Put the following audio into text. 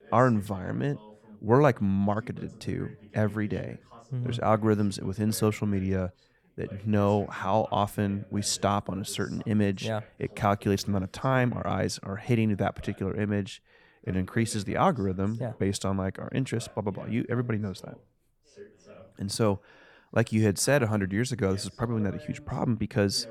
our environment, we're like marketed to every day. Mm-hmm. There's algorithms within social media that know how often we stop on a certain image. Yeah. It calculates the amount of time our eyes are hitting that particular image. It increases the algorithm yeah. based on like our interests, blah, blah, blah. You everybody knows that. And so, like you had said a hundred years ago, this is probably not a huge problem because